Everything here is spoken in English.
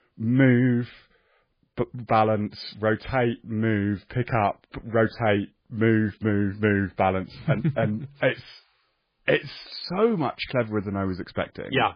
move b- balance rotate move pick up rotate move move move balance and and it's It's so much cleverer than I was expecting. Yeah.